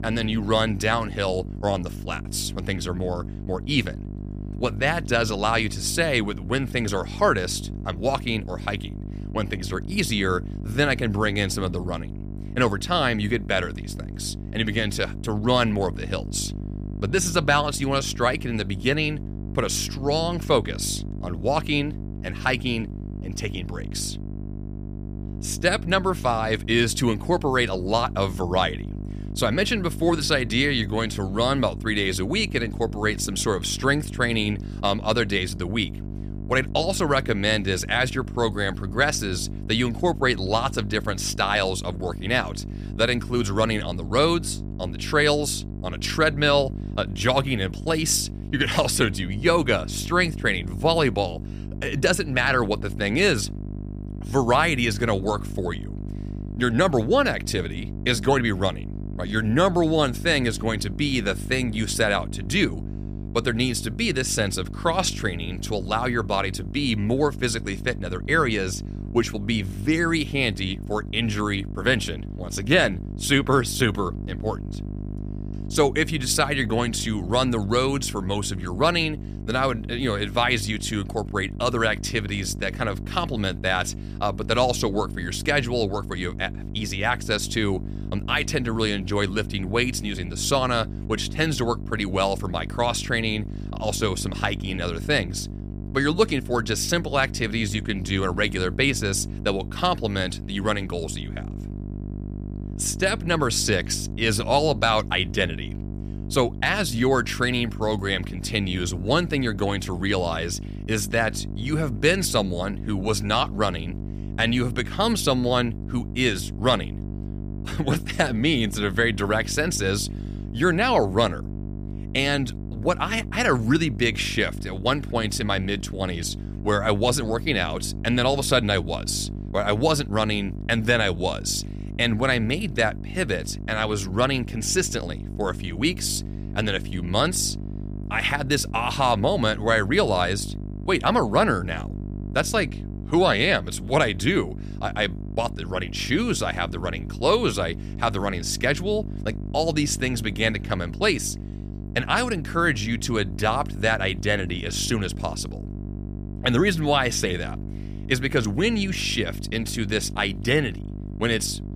and then you run downhill or on the flats when things are more more even. What that does allow you to say with when things are hardest, I'm walking or hiking. When things are easier, then I can bring in some of the running. And over time, you get better at these things and you begin to to run more of the hills. But this is a balance you want to strike and in the beginning. Put a strong focus on walking and hiking and taking breaks. Step number five is to incorporate a lot of variety. So, I mentioned before this idea you're going to run about three days a week and incorporate some sort of strength training um, other days of the week. What I'd also recommend is as your program progresses, that you incorporate lots of different styles of working out. That includes running on the roads, on the trails, on a treadmill, uh, jogging in place. You can also do yoga, strength training, volleyball. It doesn't matter what the thing is, variety is going to work for you. Your number one activity is going to be running, right? Your number one thing is going to be the thing you set out to do. But there needs to be this sense of cross training to allow your body to be more physically fit in other areas, which will be very handy for injury prevention. Once again, super, super important. So if you decide you're going to run the roads for most of your running, then I would you know advise you to incorporate other activities that kind of complement that, uh, but that also work for your schedule, work for you have easy access to. Um, I tend to really enjoy lifting weights and using the sauna, which tends to work pretty well for my cross training. Also some hiking and other things. But you're looking for just simple activities you can do on a regular basis that will complement the running goals that you have. Step number six is all about identity. So, as your training program continues, one thing you're going to realize is that you have been someone who was not running and you have become someone who is running. What that means in a very direct sense is you're now a runner. And what I, I had a really big shift at one point in my mid 20s where I wasn't working out and then all of a sudden I was, I wasn't running and then I was. And when I made that pivot and I was running consistently for a few weeks and then a few months, I had this aha moment where I realized, wait, I'm a runner now. That's like who I am. It's what I do. I, I bought the running shoes. I have the running clothes. I have the running schedule. Like all these things began to come in place. And I would encourage you to adopt that identity as soon as possible. And the reason why I say that is because when you shift into this identity, when it's